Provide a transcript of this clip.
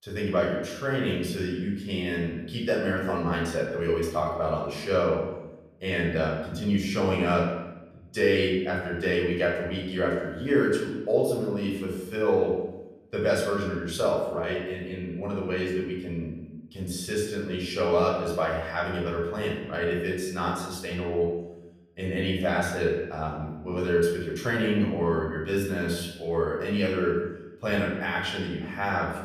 to think about your training so that you can keep that marathon mindset that we always talk about on the show and um, continue showing up day after day, week after week, year after year to ultimately fulfill the best version of yourself, right? In, in one of the ways that we can. Consistently show up is by having a better plan, right? If it's not sustainable in any facet, um, whether it's with your training or your business or any other plan of action that you have,